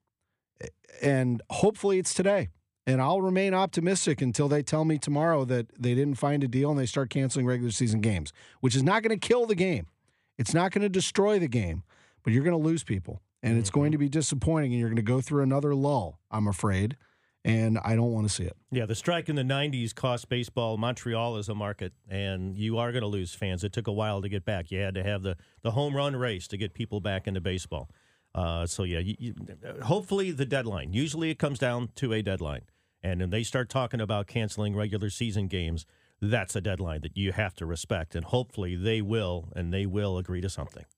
And hopefully it's today and i'll remain optimistic until they tell me tomorrow that they didn't find a deal and they start canceling regular season games which is not going to kill the game it's not going to destroy the game but you're going to lose people and mm-hmm. it's going to be disappointing and you're going to go through another lull i'm afraid and i don't want to see it yeah the strike in the 90s cost baseball montreal is a market and you are going to lose fans it took a while to get back you had to have the the home run race to get people back into baseball uh, so yeah you, you, hopefully the deadline usually it comes down to a deadline and then they start talking about canceling regular season games, that's a deadline that you have to respect and hopefully they will and they will agree to something